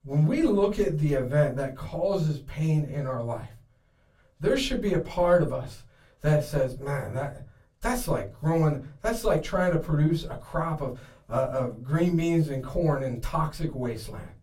when we look at the event that causes pain in our life there should be a part of us that says man that, that's like growing that's like trying to produce a crop of, uh, of green beans and corn in toxic wasteland